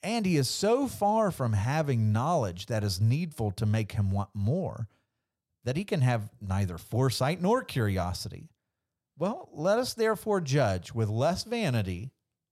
and he is so far from having knowledge that is needful to make him want more that he can have neither foresight nor curiosity well let us therefore judge with less vanity.